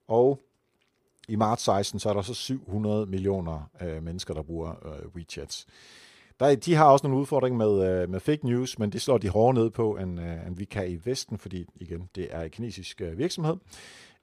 Og i marts 16 så er der så 700 millioner øh, mennesker, der bruger øh, WeChat. Der, de har også nogle udfordringer med, med fake news, men det slår de hårdere ned på, end, end vi kan i Vesten, fordi, igen, det er en kinesisk virksomhed.